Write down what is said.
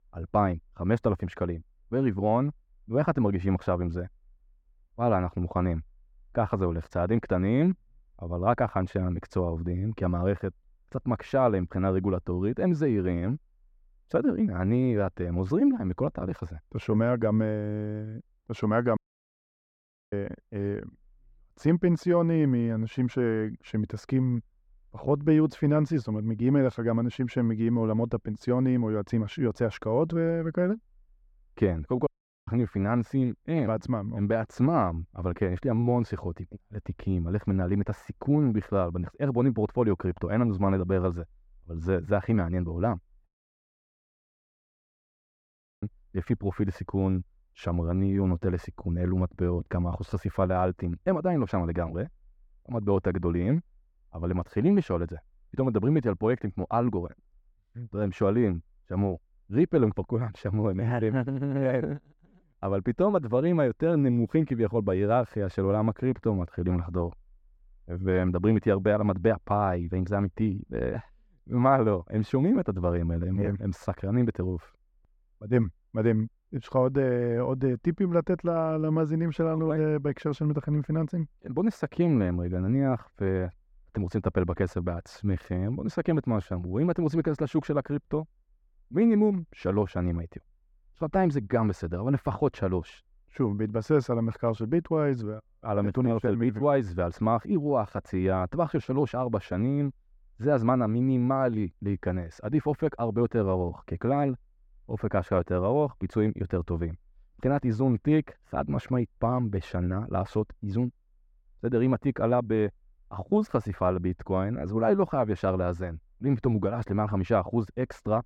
2,000, 5,000 שקלים, ורברון, ואיך אתם מרגישים עכשיו עם זה? וואלה, אנחנו מוכנים. ככה זה הולך, צעדים קטנים, אבל רק ככה אנשי המקצוע עובדים, כי המערכת קצת מקשה עליהם מבחינה רגולטורית, הם זהירים. בסדר, הנה, אני ואתם עוזרים להם בכל התהליך הזה. אתה שומע גם, uh, גם מאצים uh, uh, פנסיוני, מאנשים ש- שמתעסקים... פחות בייעוץ פיננסי, זאת אומרת, מגיעים אליך גם אנשים שהם מגיעים מעולמות הפנסיונים או יועצי יוצא השקעות ו- וכאלה? כן, קודם כל, מתכננים פיננסיים הם בעצמם. הם okay. בעצמם, אבל כן, יש לי המון שיחות לתיקים, על איך מנהלים את הסיכון בכלל, בנכ... איך בונים פורטפוליו קריפטו, אין לנו זמן לדבר על זה. אבל זה, זה הכי מעניין בעולם, מגוון, לפי פרופיל סיכון שמרני, הוא נוטה לסיכון, אילו מטבעות, כמה אחוז אסיפה לאלטים, הם עדיין לא שם לגמרי, אבל הם מתחילים לשאול את זה. פתאום מדברים איתי על פרויקטים כמו אלגורם. את הם שואלים, שמעו, ריפל הם כבר כולם שמעו, הם יודעים, אבל פתאום הדברים היותר נמוכים כביכול בהיררכיה של עולם הקריפטו מתחילים לחדור. והם מדברים איתי הרבה על המטבע פאי, ואם זה אמיתי, ומה לא, הם שומעים את הדברים האלה, הם סקרנים בטירוף. מדהים, מדהים. יש לך עוד טיפים לתת למאזינים שלנו בהקשר של מתכננים פיננסיים? בוא נסכים להם רגע, נניח, אתם רוצים לטפל בכסף בעצמכם, בואו נסכם את מה שאמרו. אם אתם רוצים להיכנס לשוק של הקריפטו, מינימום שלוש שנים הייתי אומר. שנתיים זה גם בסדר, אבל לפחות שלוש. שוב, בהתבסס על המחקר של ביטווייז ו... על המתונים של ביטווייז ועל סמך אירוע חצייה, טווח של שלוש-ארבע שנים, זה הזמן המינימלי להיכנס. עדיף אופק הרבה יותר ארוך. ככלל, אופק השקעה יותר ארוך, ביצועים יותר טובים. מבחינת איזון תיק, חד משמעית פעם בשנה לעשות איזון. בסדר, אם התיק עלה ב... אחוז חשיפה לביטקוין, אז אולי לא חייב ישר לאזן. אם פתאום הוא גלש למעל חמישה אחוז אקסטרה